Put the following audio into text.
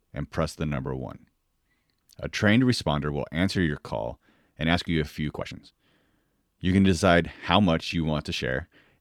and press the number 1. A trained responder will answer your call and ask you a few questions. You can decide how much you want to share,